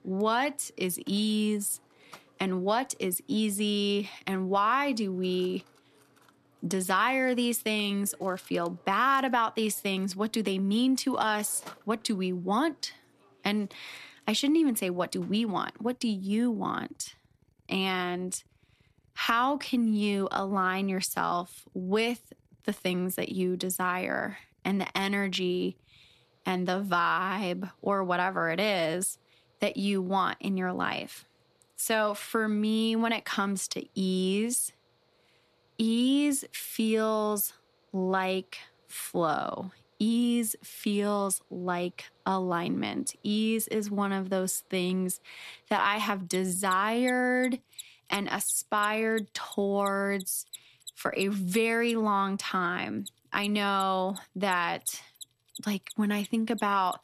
what is ease and what is easy and why do we desire these things or feel bad about these things? What do they mean to us? What do we want? And I shouldn't even say, what do we want? What do you want? And how can you align yourself with the things that you desire? And the energy and the vibe, or whatever it is that you want in your life. So, for me, when it comes to ease, ease feels like flow, ease feels like alignment. Ease is one of those things that I have desired and aspired towards for a very long time. I know that, like, when I think about